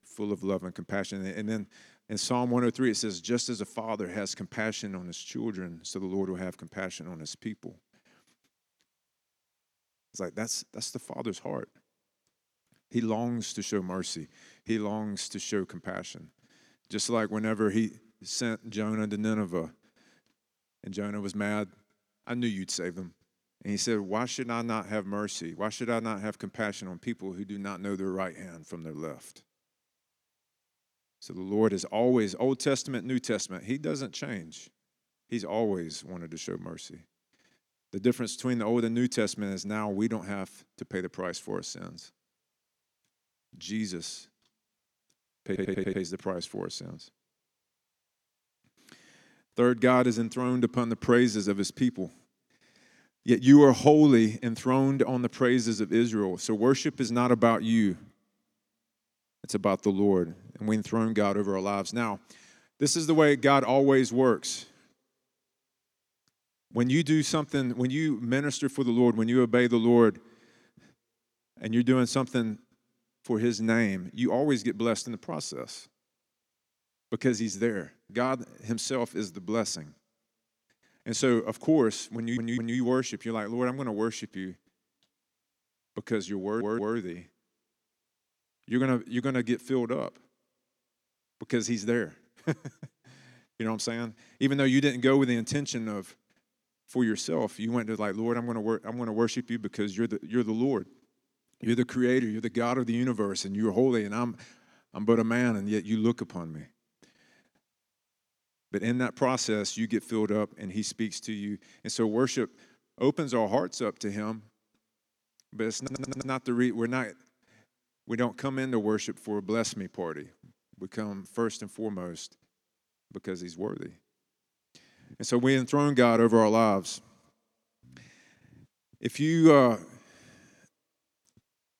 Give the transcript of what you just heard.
full of love and compassion. And then in Psalm 103, it says, Just as a father has compassion on his children, so the Lord will have compassion on his people. It's like that's, that's the father's heart. He longs to show mercy, he longs to show compassion. Just like whenever he sent Jonah to Nineveh and Jonah was mad, I knew you'd save him. And he said, Why should I not have mercy? Why should I not have compassion on people who do not know their right hand from their left? so the lord is always old testament new testament he doesn't change he's always wanted to show mercy the difference between the old and new testament is now we don't have to pay the price for our sins jesus pays the price for our sins third god is enthroned upon the praises of his people yet you are wholly enthroned on the praises of israel so worship is not about you it's about the lord and we enthroned god over our lives now this is the way god always works when you do something when you minister for the lord when you obey the lord and you're doing something for his name you always get blessed in the process because he's there god himself is the blessing and so of course when you worship you're like lord i'm going to worship you because you're worthy you're gonna you're gonna get filled up because he's there. you know what I'm saying? Even though you didn't go with the intention of for yourself, you went to like Lord. I'm gonna wor- I'm gonna worship you because you're the you're the Lord. You're the Creator. You're the God of the universe, and you're holy. And I'm I'm but a man, and yet you look upon me. But in that process, you get filled up, and he speaks to you. And so worship opens our hearts up to him. But it's not the re- we're not. We don't come into worship for a bless me party. We come first and foremost because he's worthy. And so we enthrone God over our lives. If you, uh,